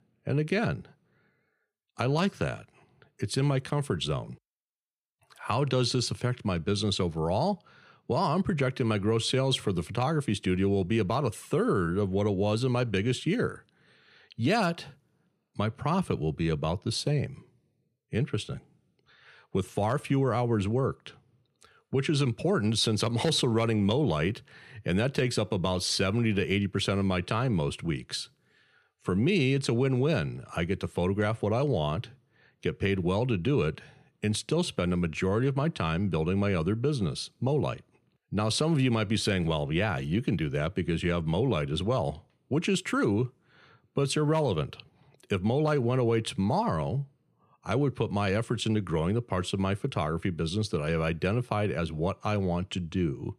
and again. I like that, it's in my comfort zone. How does this affect my business overall? Well, I'm projecting my gross sales for the photography studio will be about a third of what it was in my biggest year. Yet, my profit will be about the same. Interesting. With far fewer hours worked, which is important since I'm also running MoLite, and that takes up about 70 to 80% of my time most weeks. For me, it's a win win. I get to photograph what I want, get paid well to do it, and still spend a majority of my time building my other business, MoLite now some of you might be saying well yeah you can do that because you have molight as well which is true but it's irrelevant if molight went away tomorrow i would put my efforts into growing the parts of my photography business that i have identified as what i want to do